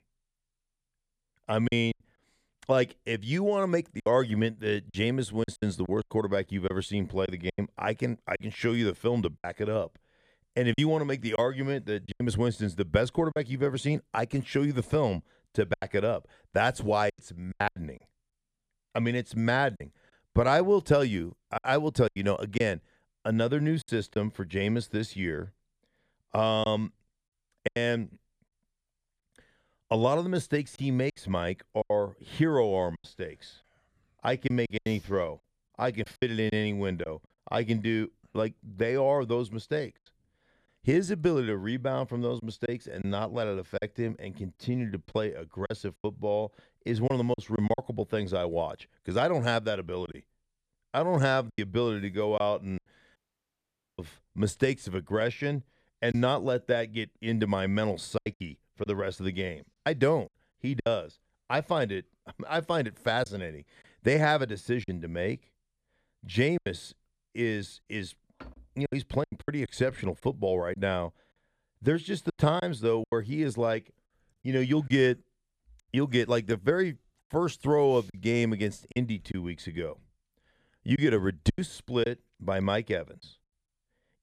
i mean like, if you want to make the argument that Jameis Winston's the worst quarterback you've ever seen play the game, I can I can show you the film to back it up. And if you want to make the argument that Jameis Winston's the best quarterback you've ever seen, I can show you the film to back it up. That's why it's maddening. I mean, it's maddening. But I will tell you, I will tell you, you know, again, another new system for Jameis this year. Um and a lot of the mistakes he makes, Mike, are hero arm mistakes. I can make any throw. I can fit it in any window. I can do, like, they are those mistakes. His ability to rebound from those mistakes and not let it affect him and continue to play aggressive football is one of the most remarkable things I watch because I don't have that ability. I don't have the ability to go out and of mistakes of aggression and not let that get into my mental psyche for the rest of the game. I don't. He does. I find it I find it fascinating. They have a decision to make. Jameis is is you know, he's playing pretty exceptional football right now. There's just the times though where he is like, you know, you'll get you'll get like the very first throw of the game against Indy two weeks ago. You get a reduced split by Mike Evans.